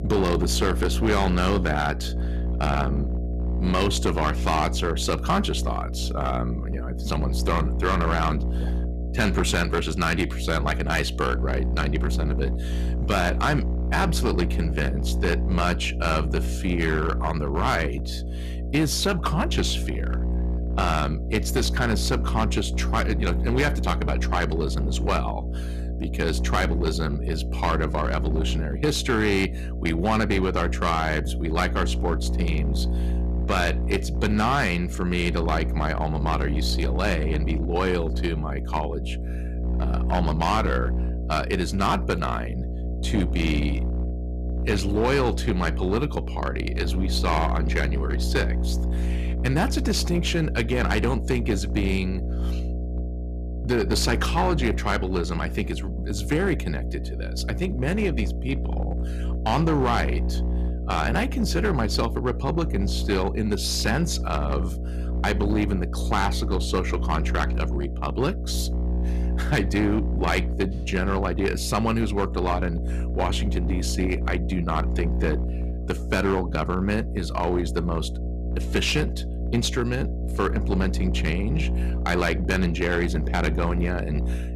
below the surface. We all know that um, most of our thoughts are subconscious thoughts. um You know, if someone's thrown thrown around ten yeah. percent versus ninety percent, like an iceberg, right? Ninety percent of it, but I'm. Absolutely convinced that much of the fear on the right is subconscious fear. Um, it's this kind of subconscious, tri- you know. And we have to talk about tribalism as well, because tribalism is part of our evolutionary history. We want to be with our tribes. We like our sports teams, but it's benign for me to like my alma mater UCLA and be loyal to my college uh, alma mater. Uh, it is not benign. To be as loyal to my political party as we saw on January sixth, and that's a distinction. Again, I don't think is being the, the psychology of tribalism. I think is is very connected to this. I think many of these people on the right, uh, and I consider myself a Republican still in the sense of I believe in the classical social contract of republics. I do like the general idea. As someone who's worked a lot in Washington, D.C., I do not think that the federal government is always the most efficient instrument for implementing change. I like Ben and Jerry's in Patagonia and,